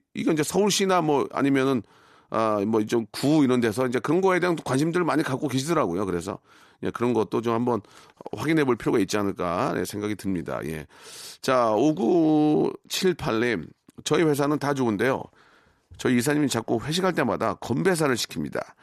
이건 이제 서울시나 뭐 아니면은 아, 뭐, 좀, 구, 이런 데서, 이제, 근거에 대한 관심들을 많이 갖고 계시더라고요. 그래서, 예, 그런 것도 좀 한번 확인해 볼 필요가 있지 않을까, 생각이 듭니다. 예. 자, 5978님. 저희 회사는 다 좋은데요. 저희 이사님이 자꾸 회식할 때마다 건배사를 시킵니다.